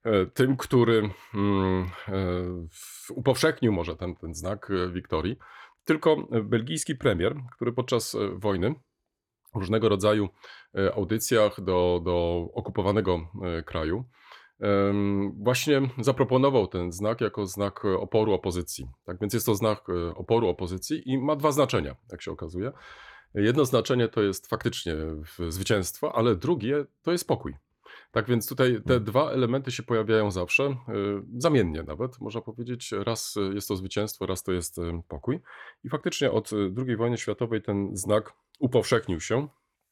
tym, który um, upowszechnił może ten, ten znak wiktorii, tylko belgijski premier, który podczas wojny, różnego rodzaju audycjach do, do okupowanego kraju, Właśnie zaproponował ten znak jako znak oporu opozycji. Tak więc jest to znak oporu opozycji i ma dwa znaczenia, jak się okazuje. Jedno znaczenie to jest faktycznie zwycięstwo, ale drugie to jest pokój. Tak więc tutaj te dwa elementy się pojawiają zawsze, zamiennie nawet, można powiedzieć, raz jest to zwycięstwo, raz to jest pokój. I faktycznie od II wojny światowej ten znak upowszechnił się